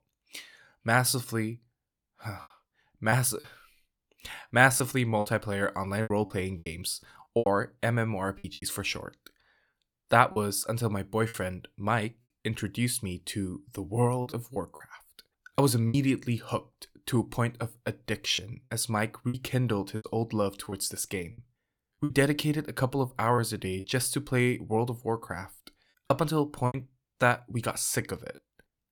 massively huh, mass- massively multiplayer online role playing games or mmorpgs for short that was until my boyfriend mike Introduced me to the World of Warcraft. I was immediately hooked to a point of addiction as Mike rekindled his old love towards this game. We dedicated a couple of hours a day just to play World of Warcraft, up until a point that we got sick of it.